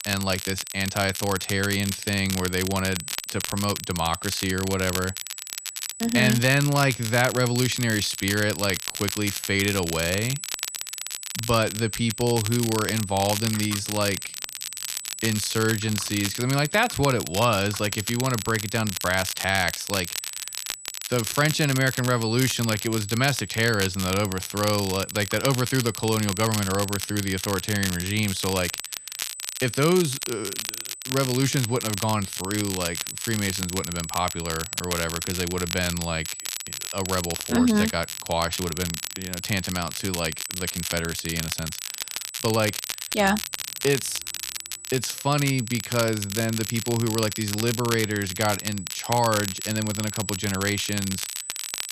and like this anti-authoritarian thing where they wanted to promote democracy or whatever. Mm-hmm. and then like that revolutionary spirit like quickly faded away but the people who were involved in these like insurgencies cuz i mean like that's what it was like if you want to break it down brass tacks like the french and american revolution like it was domestic terrorism that overthrow like that overthrew the colonial government or overthrew the authoritarian regime so like if those uh, Revolutions wouldn't have gone through like Freemasons wouldn't have been popular or whatever because they would have been like a rebel force mm-hmm. that got quashed. it would have been you know tantamount to like the Confederacy in a sense but like yeah it's it's funny because then the people who were like these liberators got in charge and then within a couple of generations,